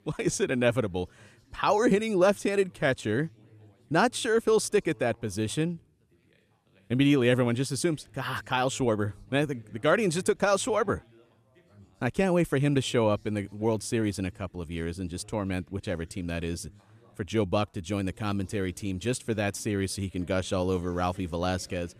Why is it inevitable? Power-hitting left-handed catcher. Not sure if he'll stick at that position. Immediately, everyone just assumes. Ah, Kyle Schwarber. The, the Guardians just took Kyle Schwarber. I can't wait for him to show up in the World Series in a couple of years and just torment whichever team that is. For Joe Buck to join the commentary team just for that series, so he can gush all over Ralphie Velasquez.